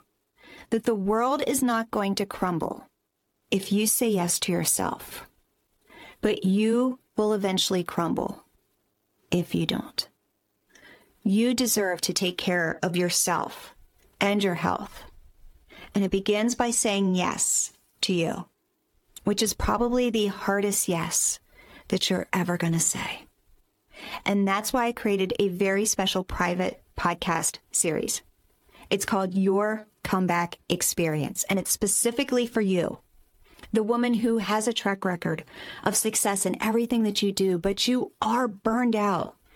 that the world is not going to crumble if you say yes to yourself, but you will eventually crumble if you don't. You deserve to take care of yourself and your health. And it begins by saying yes to you. Which is probably the hardest yes that you're ever going to say. And that's why I created a very special private podcast series. It's called Your Comeback Experience. And it's specifically for you, the woman who has a track record of success in everything that you do, but you are burned out